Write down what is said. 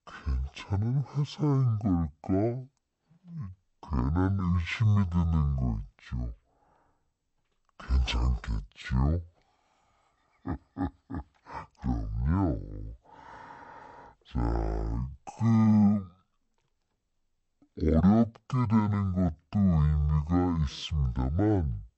괜찮은 회사인 걸까? 괜한 의심이 드는 거 있죠. 괜찮겠죠? 그럼요. 자, 그, 어렵게 되는 것도 의미가 있습니다만,